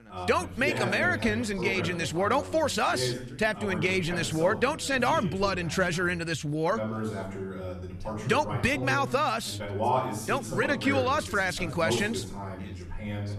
Don't make Americans engage in this war. Don't force us to have to engage in this war. Don't send our blood and treasure into this war. Don't big mouth us. Don't ridicule us for asking questions.